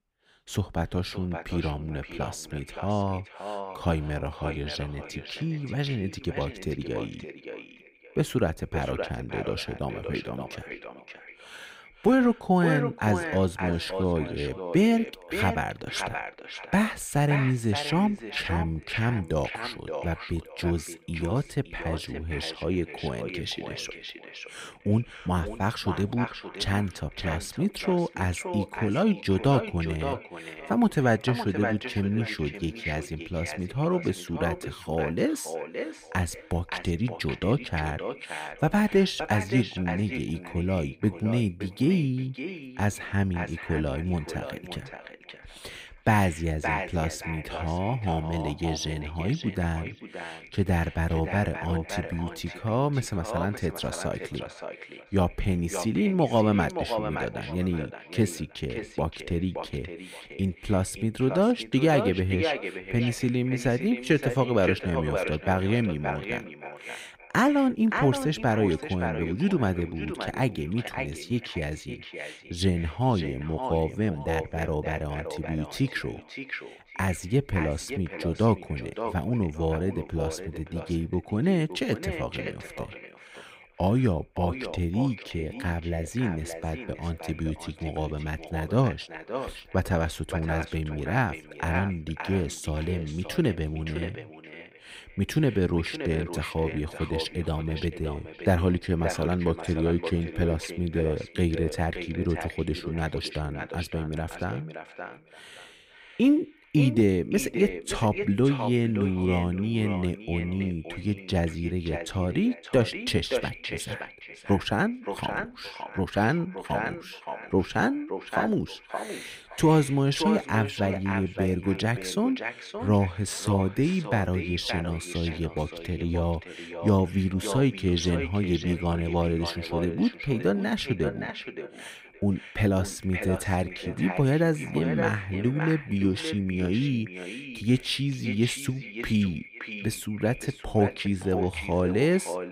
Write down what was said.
صحبتاشون پیرامون پلاسمیت ها کایمره های جنتیکی و ژنتیک باکتریایی به صورت پراکنده داشت ادامه پیدا میکرد و کوهن از آزمایشگاه برگ خبر داشتن بحث سر میز شام کم کم داغ شد و به جزئیات پجوهش های کوهن کشیده شد. اون موفق شده بود چند تا پلاسمیت رو از ایکولای جدا کنه و متوجه شده بود که میشد یکی از این پلاسمیت ها رو به صورت خالص از باکتری جدا کرد و بعدش از یک گونه ایکولای به گونه دیگه ای از همین ایکولای منتقل کرد. بعضی از این پلاسمیدها ها حامل یه ژن بودن که در برابر انتی بیوتیک ها مثل مثلا تتراسایکلین یا پنیسیلین مقاومت نشون میدادن یعنی کسی که باکتری که این پلاسمید رو داشت دیگه اگه بهش پنیسیلین میزدیم هیچ اتفاقی براش نمیافتاد بقیه میمردن الان این پرسش برای کوهن به وجود اومده بود که اگه میتونست یکی از این ژنهای مقاوم در برابر آنتیبیوتیک رو از یه پلاسمید جدا کنه و اونو وارد پلاسمید دیگه ای بکنه چه اتفاقی میفته؟ آیا باکتری که قبل از این نسبت به آنتیبیوتیک مقاومت نداشت و توسط اون از بین میرفت الان دیگه سالم میتونه بمونه؟ میتونه به رشد انتخابی خودش ادامه بده در حالی که مثلا باکتریایی که این پلاسمید غیر ترکیبی رو تو خودشون نداشتن از بین میرفتن این ایده مثل یه تابلوی نورانی نئونی توی جزیره تاریک داشت چشمک میزد روشن خاموش روشن خاموش روشن خاموش تو آزمایش های اولیه برگو جکسون راه ساده‌ای برای شناسایی باکتریا یا ویروس که ژن بیگانه واردشون شده بود پیدا نشده بود اون پلاسمیت ترکیبی باید از یه محلول بیوشیمیایی که یه چیزی یه سوپی به صورت پاکیزه و خالص